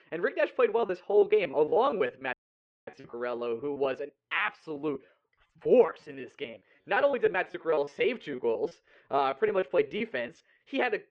And Rick Nash played well this whole game, along with Matt Zuccarello, who was an absolute force in this game. Not only did Matt Zuccarello save two goals, uh, pretty much play defense, he had a,